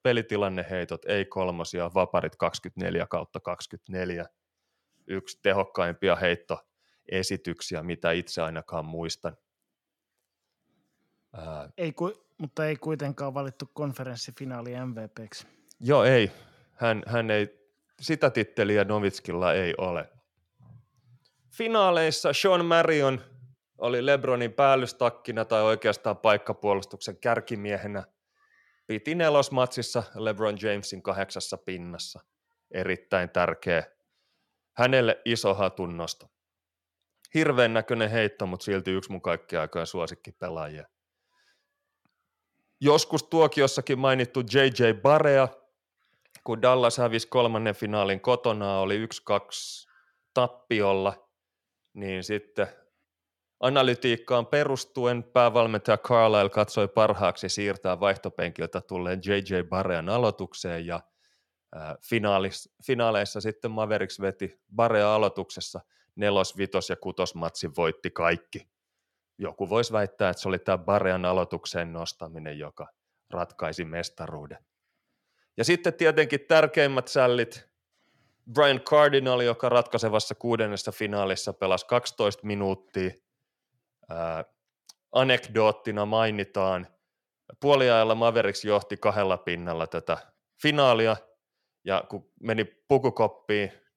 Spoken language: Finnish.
pelitilanne heitot, ei kolmosia, vaparit 24 kautta 24. Yksi tehokkaimpia heittoesityksiä, mitä itse ainakaan muistan. Ei, mutta ei kuitenkaan valittu konferenssifinaali MVPksi. Joo, ei. Hän, hän, ei. Sitä titteliä Novitskilla ei ole. Finaaleissa Sean Marion oli Lebronin päällystakkina tai oikeastaan paikkapuolustuksen kärkimiehenä. Piti nelosmatsissa Lebron Jamesin kahdeksassa pinnassa. Erittäin tärkeä. Hänelle iso tunnosta. Hirveän näköinen heitto, mutta silti yksi mun kaikkia suosikki pelaajia. Joskus tuokiossakin mainittu J.J. Barea, kun Dallas hävisi kolmannen finaalin kotona, oli 1-2 tappiolla, niin sitten analytiikkaan perustuen päävalmentaja Carlisle katsoi parhaaksi siirtää vaihtopenkiltä tulleen J.J. Barean aloitukseen ja äh, finaaleissa, finaaleissa sitten Mavericks veti Barea aloituksessa nelos, vitos ja kutos matsi voitti kaikki. Joku voisi väittää, että se oli tämä Barean aloituksen nostaminen, joka ratkaisi mestaruuden. Ja sitten tietenkin tärkeimmät sällit. Brian Cardinal, joka ratkaisevassa kuudennessa finaalissa pelasi 12 minuuttia. Ää, anekdoottina mainitaan. Puoliajalla Mavericks johti kahdella pinnalla tätä finaalia. Ja kun meni pukukoppiin,